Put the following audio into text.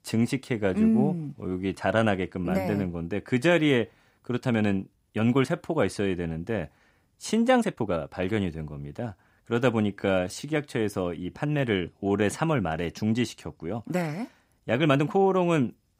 증식해가지고, 음. 여기 자라나게끔 만드는 네. 건데, 그 자리에, 그렇다면 은 연골세포가 있어야 되는데, 신장세포가 발견이 된 겁니다. 그러다 보니까 식약처에서 이 판매를 올해 3월 말에 중지시켰고요. 네. 약을 만든 코롱은